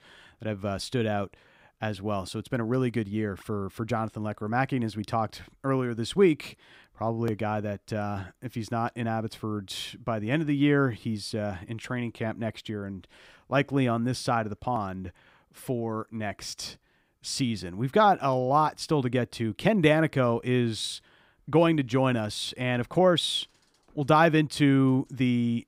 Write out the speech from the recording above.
that have uh, stood out as well. So it's been a really good year for, for Jonathan Leckermacking, as we talked earlier this week, Probably a guy that uh, if he's not in Abbotsford by the end of the year, he's uh, in training camp next year and likely on this side of the pond for next. Season we've got a lot still to get to. Ken Danico is going to join us, and of course, we'll dive into the